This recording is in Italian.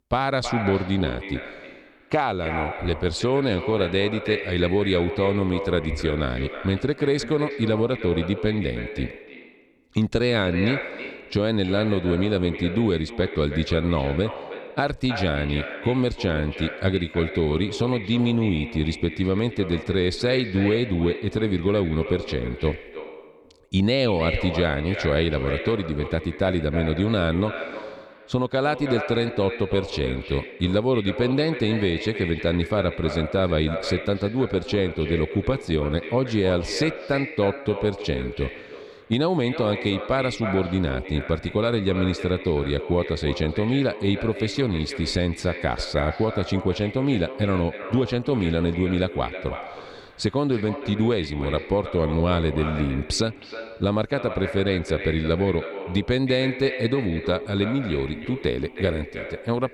parasubordinati. Calano le persone ancora dedite ai lavori autonomi tradizionali, mentre crescono i lavoratori dipendenti. In tre anni, cioè nell'anno 2022 rispetto al 19, artigiani, commercianti, agricoltori sono diminuiti rispettivamente del 3,6, 2,2 e 3,1%. I neo-artigiani, cioè i lavoratori diventati tali da meno di un anno, sono calati del 38%. Il lavoro dipendente invece, che vent'anni fa rappresentava il 72% dell'occupazione, oggi è al 78%. In aumento anche i parasubordinati, in particolare gli amministratori a quota 600.000 e i professionisti senza cassa, a quota 500.000, erano 200.000 nel 2004. Secondo il ventiduesimo rapporto annuale dell'INPS, la marcata preferenza per il lavoro dipendente è dovuta alle migliori tutele garantite. È un